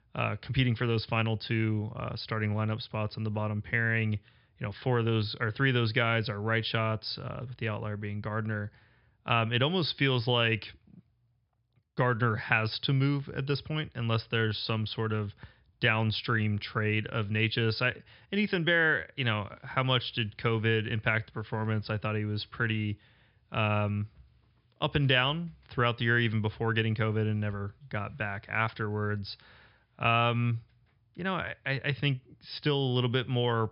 competing for those final two uh, starting lineup spots on the bottom pairing you know four of those or three of those guys are right shots uh, with the outlier being gardner um, it almost feels like gardner has to move at this point unless there's some sort of downstream trade of nates so and ethan bear you know how much did covid impact the performance i thought he was pretty um, up and down throughout the year even before getting covid and never got back afterwards Um, you know i i think still a little bit more